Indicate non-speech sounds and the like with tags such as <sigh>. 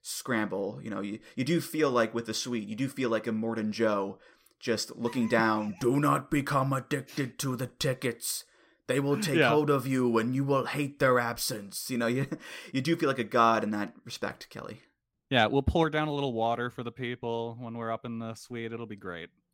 scramble. You know, you you do feel like with the suite, you do feel like a Morton Joe, just looking down. <laughs> do not become addicted to the tickets. They will take yeah. hold of you, and you will hate their absence. You know, you you do feel like a god in that respect, Kelly. Yeah, we'll pour down a little water for the people when we're up in the suite. It'll be great.